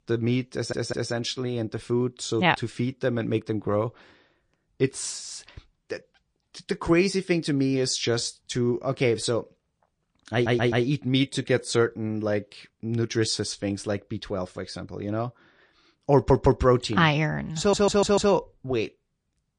the meat essentially and the food. So, yeah. to feed them and make them grow. It's the, the crazy thing to me is just to, okay, so. I eat meat to get certain like nutritious things, like B twelve, for example, you know, or protein, iron. So wait,